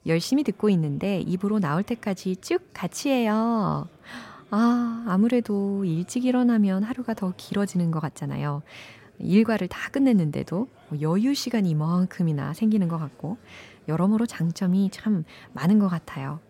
열심히 듣고 있는데 입으로 나올 때까지 쭉 같이 해요. 아, 아무래도 일찍 일어나면 하루가 더 길어지는 것 같잖아요. 일과를 다 끝냈는데도 여유 시간이 이만큼이나 생기는 것 같고, 여러모로 장점이 참 많은 것 같아요.